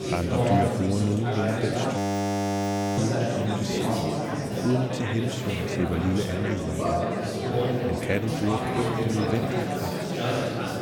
Andre dyr bruger nogenlunde den styrke, de nu besidder, uden at tage hensyn til, hvor lille anledningen er. Men katten bruger kun den nødvendige kraft.